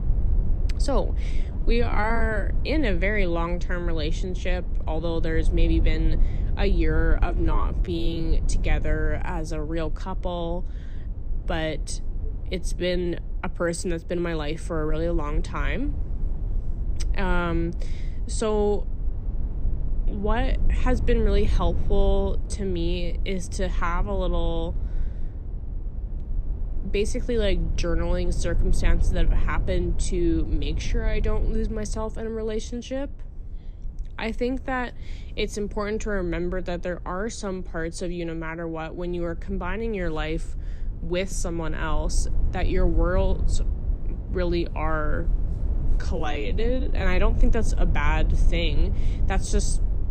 so we are in a very long-term relationship although there's maybe been a year of not being together as a real couple but it's been a person that's been in my life for a really long time um so what has been really helpful to me is to have a little basically like journaling circumstances that have happened to make sure i don't lose myself in a relationship i think that it's important to remember that there are some parts of you no matter what when you are combining your life with someone else that your worlds really are Collided. And I don't think that's a bad thing. That's just